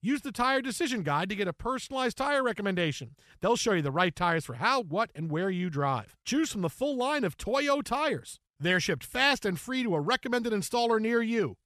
Use the Tire Decision Guide to get a personalized tire recommendation. They'll show you the right tires for how, what, and where you drive. Choose from the full line of Toyo tires. They're shipped fast and free to a recommended installer near you,